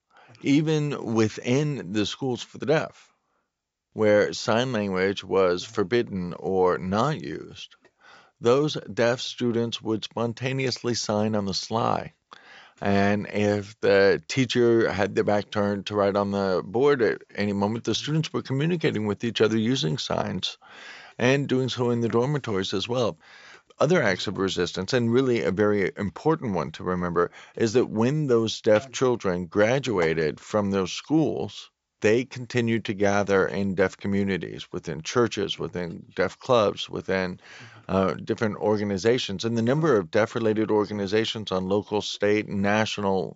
Even within the schools for the deaf, where sign language was forbidden or not used. Those deaf students would spontaneously sign on the sly. And if the teacher had their back turned to write on the board at any moment, the students were communicating with each other using signs and doing so in the dormitories as well. Other acts of resistance, and really a very important one to remember, is that when those deaf children graduated from those schools, they continued to gather in deaf communities, within churches, within deaf clubs, within uh, different organizations. And the number of deaf-related organizations on local, state, and national